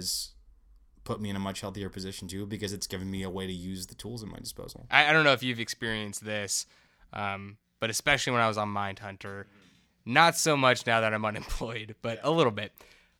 put me in a much healthier position too, because it's given me a way to use the tools at my disposal. I, I don't know if you've experienced this, um, but especially when I was on Mind Hunter, not so much now that I'm unemployed, but a little bit.